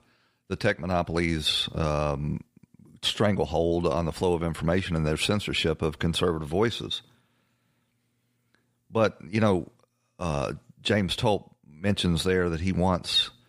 the tech monopolies' um, stranglehold on the flow of information and their censorship of conservative voices. but, you know, uh, James Tolp mentions there that he wants